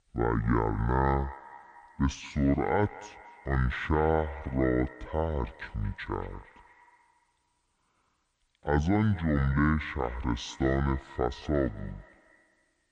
و اگر نه به سرعت آن شهر را ترک می کرد. از آن جمله شهرستان فسا بود